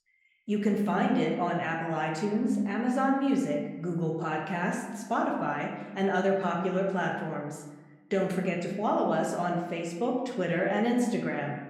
You can find it on Apple iTunes, Amazon Music, Google Podcasts, Spotify, and other popular platforms. Don't forget to follow us on Facebook, Twitter, and Instagram.